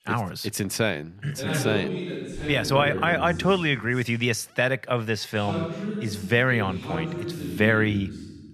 hours. It's, it's insane. It's insane. Yeah, so I, I, I totally agree with you. The aesthetic of this film is very on point. It's very,